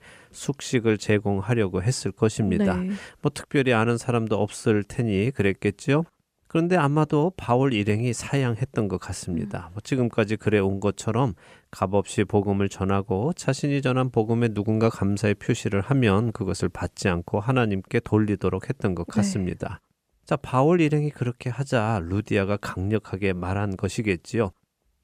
숙식을 제공하려고 했을 것입니다. 네. 뭐 특별히 아는 사람도 없을 테니 그랬겠죠. 그런데 아마도 바울 일행이 사양했던 것 같습니다. 음. 지금까지 그래 온 것처럼 갑없이 복음을 전하고 자신이 전한 복음에 누군가 감사의 표시를 하면 그것을 받지 않고 하나님께 돌리도록 했던 것 같습니다. 자, 바울 일행이 그렇게 하자 루디아가 강력하게 말한 것이겠지요.